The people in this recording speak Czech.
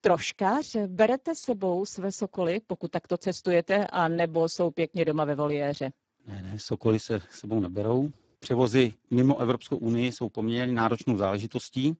troška, že berete sebou své sokoly, pokud takto cestujete, a nebo jsou pěkně doma ve voliéře. Ne, ne, sokoly se sebou neberou. Převozy mimo Evropskou unii jsou poměrně náročnou záležitostí